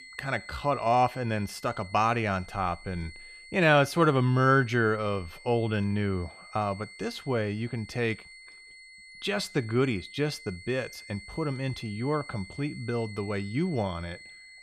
kind of cut off, and then stuck a body on top, and you know it's sort of a merger of old and new. Uh, but this way, you can take just the goodies, just the bits, and put them into your complete build the way you want it,